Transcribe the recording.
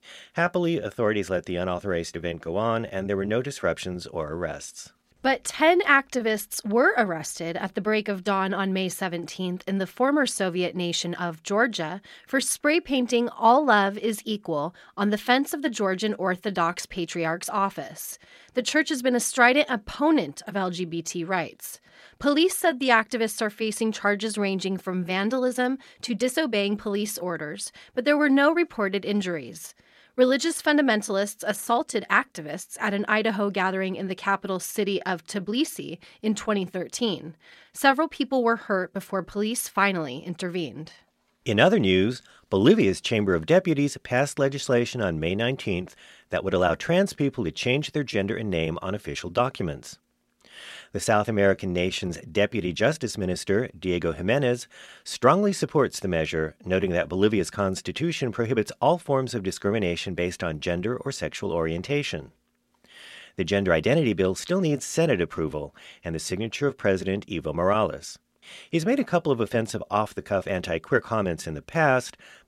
Happily, authorities let the unauthorized event go on, and there were no disruptions or arrests. But 10 activists were arrested at the break of dawn on May 17th in the former Soviet nation of Georgia for spray painting All Love is Equal on the fence of the Georgian Orthodox Patriarch's office. The church has been a strident opponent of LGBT rights. Police said the activists are facing charges ranging from vandalism to disobeying police orders, but there were no reported injuries. Religious fundamentalists assaulted activists at an Idaho gathering in the capital city of Tbilisi in 2013. Several people were hurt before police finally intervened. In other news, Bolivia's Chamber of Deputies passed legislation on May 19th that would allow trans people to change their gender and name on official documents. The South American nation's Deputy Justice Minister, Diego Jimenez, strongly supports the measure, noting that Bolivia's constitution prohibits all forms of discrimination based on gender or sexual orientation. The gender identity bill still needs Senate approval and the signature of President Evo Morales. He's made a couple of offensive off the cuff anti queer comments in the past,